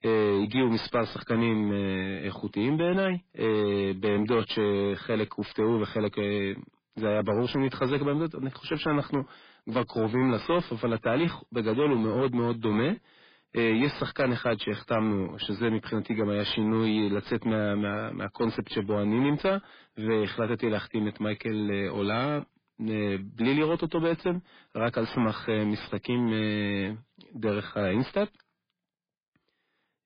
הגיעו מספר שחקנים איכותיים בעיניי, בעמדות שחלק הופתעו וחלק... זה היה ברור שנתחזק בעמדות, אני חושב שאנחנו כבר קרובים לסוף, אבל התהליך בגדול הוא מאוד מאוד דומה. יש שחקן אחד שהחתמנו, שזה מבחינתי גם היה שינוי לצאת מה, מה, מהקונספט שבו אני נמצא, והחלטתי להחתים את מייקל עולה, בלי לראות אותו בעצם, רק על סמך משחקים דרך האינסטאט,